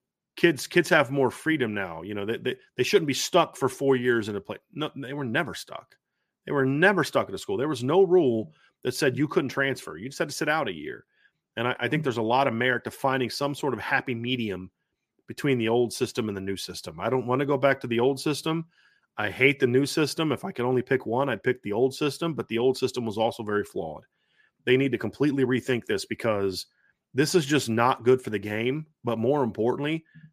kids, kids have more freedom now. You know, they, they they shouldn't be stuck for four years in a play. No, they were never stuck. They were never stuck at a school. There was no rule that said you couldn't transfer. You just had to sit out a year. And I, I think there's a lot of merit to finding some sort of happy medium between the old system and the new system. I don't want to go back to the old system. I hate the new system. If I could only pick one, I'd pick the old system, but the old system was also very flawed they need to completely rethink this because this is just not good for the game but more importantly